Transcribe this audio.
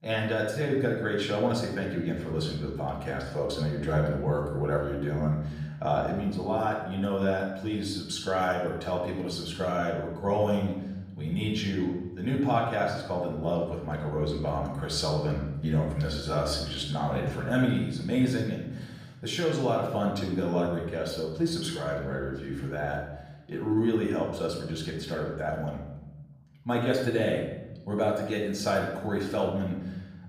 and uh, today we've got a great show. I want to say thank you again for listening to the podcast, folks. I know you're driving to work or whatever you're doing. Uh, it means a lot. You know that. Please subscribe or tell people to subscribe. We're growing. We need you. The new podcast is called In Love with Michael Rosenbaum and Chris Sullivan. You know him from This Is Us. He was just nominated for an Emmy. He's amazing. And the show is a lot of fun, too. We've got a lot of great guests. So please subscribe and write a review for that. It really helps us. We're just getting started with that one. My guest today. We're about to get inside of Corey Feldman.